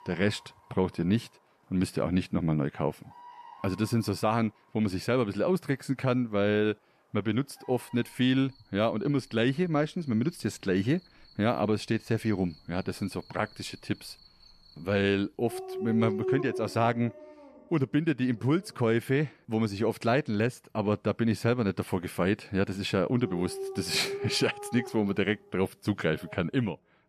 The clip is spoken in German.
Der Rest braucht ihr nicht. Man müsste auch nicht nochmal neu kaufen. Also, das sind so Sachen, wo man sich selber ein bisschen austricksen kann, weil man benutzt oft nicht viel, ja, und immer das Gleiche meistens. Man benutzt ja das Gleiche, ja, aber es steht sehr viel rum. Ja, das sind so praktische Tipps. Weil oft, man könnte jetzt auch sagen, unterbindet die Impulskäufe, wo man sich oft leiten lässt, aber da bin ich selber nicht davor gefeit. Ja, das ist ja unterbewusst. Das ist ja jetzt nichts, wo man direkt drauf zugreifen kann, immer.